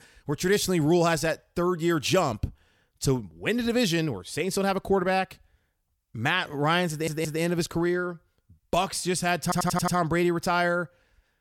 where traditionally Rule has that third year jump to win the division. Where Saints don't have a quarterback, Matt Ryan's at the end of his career. Bucks just had Tom Brady retire.